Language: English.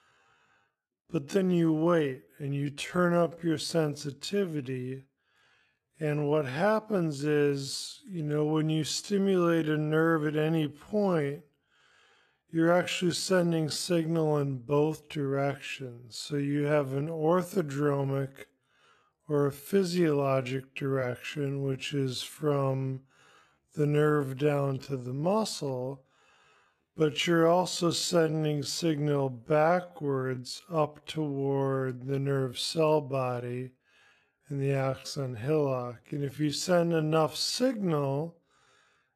but then you wait and you turn up your sensitivity, and what happens is, you know, when you stimulate a nerve at any point, you're actually sending signal in both directions. So you have an orthodromic or a physiologic direction, which is from the nerve down to the muscle, but you're also sending signal backwards up toward the nerve cell body and the axon hillock. And if you send enough signal,